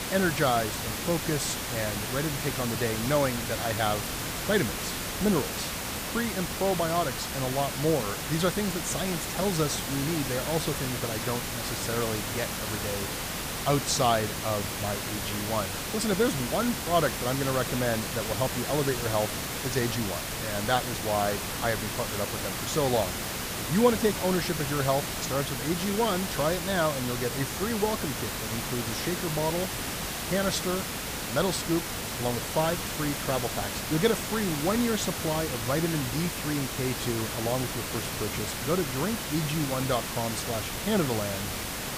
energized and focused and ready to take on the day knowing that I have vitamins, minerals. Pre and probiotics, and a lot more. These are things that science tells us we need. They are also things that I don't necessarily get every day outside of my AG1. Listen, if there's one product that I'm going to recommend that will help you elevate your health, it's AG1. And that is why I have been partnered up with them for so long. If you want to take ownership of your health, it starts with AG1. Try it now, and you'll get a free welcome kit that includes a shaker bottle, a canister, a metal scoop. Along with five free travel packs, you'll get a free one-year supply of vitamin D3 and K2 along with your first purchase. Go to drinkag1.com slash Canada Land.